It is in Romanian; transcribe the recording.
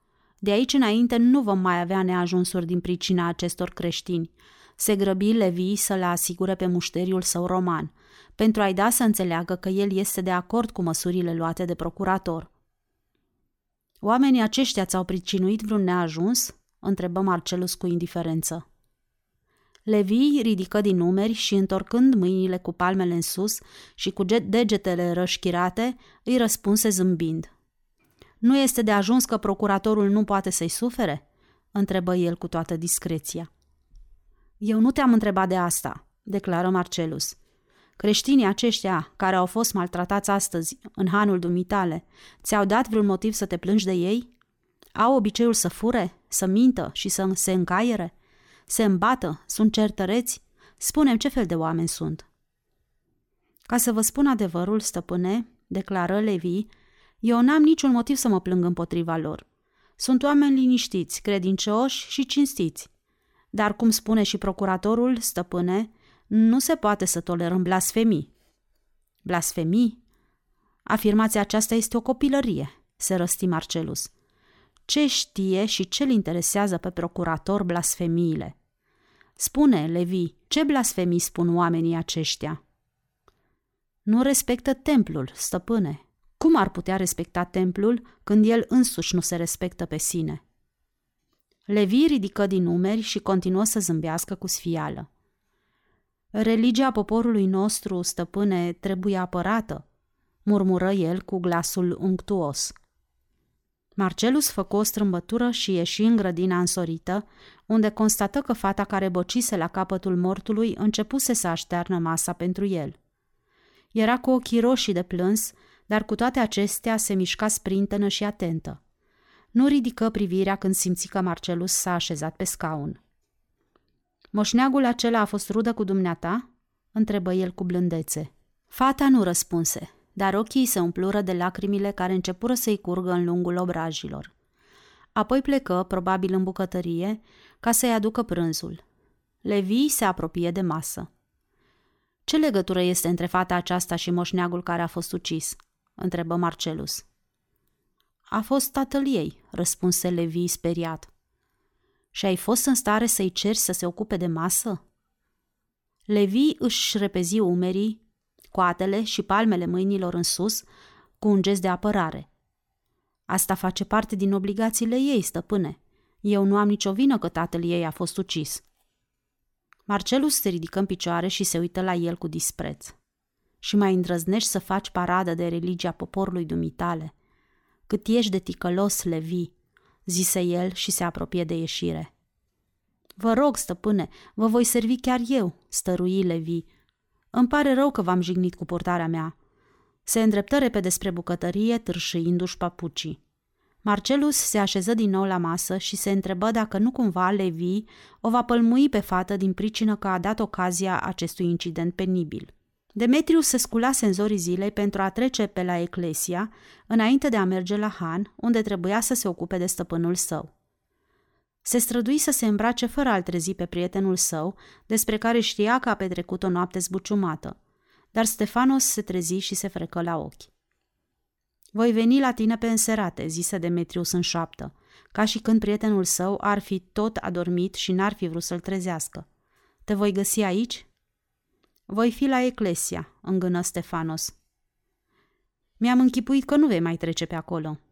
De aici înainte nu vom mai avea neajunsuri din pricina acestor creștini. Se grăbi Levi să le asigure pe mușteriul său roman, pentru a-i da să înțeleagă că el este de acord cu măsurile luate de procurator. Oamenii aceștia ți-au pricinuit vreun neajuns? Întrebă Marcelus cu indiferență. Levi ridică din numeri și întorcând mâinile cu palmele în sus și cu degetele rășchirate, îi răspunse zâmbind. Nu este de ajuns că procuratorul nu poate să-i sufere? Întrebă el cu toată discreția. Eu nu te-am întrebat de asta, declară Marcelus. Creștinii aceștia care au fost maltratați astăzi în hanul dumitale, ți-au dat vreun motiv să te plângi de ei? Au obiceiul să fure, să mintă și să se încaiere? Se îmbată, sunt certăreți? Spunem ce fel de oameni sunt. Ca să vă spun adevărul, stăpâne, declară Levi, eu n-am niciun motiv să mă plâng împotriva lor. Sunt oameni liniștiți, credincioși și cinstiți. Dar cum spune și procuratorul, stăpâne, nu se poate să tolerăm blasfemii. Blasfemii? Afirmația aceasta este o copilărie, se răsti Marcelus. Ce știe și ce-l interesează pe procurator blasfemiile? Spune, Levi, ce blasfemii spun oamenii aceștia? Nu respectă templul, stăpâne. Cum ar putea respecta templul când el însuși nu se respectă pe sine? Levi ridică din numeri și continuă să zâmbească cu sfială. Religia poporului nostru, stăpâne, trebuie apărată, murmură el cu glasul unctuos. Marcelus făcă o strâmbătură și ieși în grădina însorită, unde constată că fata care bocise la capătul mortului începuse să aștearnă masa pentru el. Era cu ochii roșii de plâns, dar cu toate acestea se mișca sprintănă și atentă. Nu ridică privirea când simți că Marcelus s-a așezat pe scaun. Moșneagul acela a fost rudă cu dumneata?" întrebă el cu blândețe. Fata nu răspunse, dar ochii se umplură de lacrimile care începură să-i curgă în lungul obrajilor. Apoi plecă, probabil în bucătărie, ca să-i aducă prânzul. Levi se apropie de masă. Ce legătură este între fata aceasta și moșneagul care a fost ucis?" întrebă Marcelus. A fost tatăl ei," răspunse Levi speriat. Și ai fost în stare să-i ceri să se ocupe de masă? Levi își repezi umerii, coatele și palmele mâinilor în sus cu un gest de apărare. Asta face parte din obligațiile ei, stăpâne. Eu nu am nicio vină că tatăl ei a fost ucis. Marcelus se ridică în picioare și se uită la el cu dispreț. Și mai îndrăznești să faci paradă de religia poporului dumitale. Cât ești de ticălos, Levi zise el și se apropie de ieșire. Vă rog, stăpâne, vă voi servi chiar eu, stărui Levi. Îmi pare rău că v-am jignit cu portarea mea. Se îndreptă repede spre bucătărie, târșâindu-și papucii. Marcelus se așeză din nou la masă și se întrebă dacă nu cumva Levi o va pălmui pe fată din pricină că a dat ocazia acestui incident penibil. Demetrius se scula senzorii zilei pentru a trece pe la Eclesia, înainte de a merge la Han, unde trebuia să se ocupe de stăpânul său. Se strădui să se îmbrace fără a trezi pe prietenul său, despre care știa că a petrecut o noapte zbuciumată, dar Stefanos se trezi și se frecă la ochi. Voi veni la tine pe înserate," zise Demetrius în șoaptă, ca și când prietenul său ar fi tot adormit și n-ar fi vrut să-l trezească. Te voi găsi aici?" Voi fi la Eclesia, îngână Stefanos. Mi-am închipuit că nu vei mai trece pe acolo.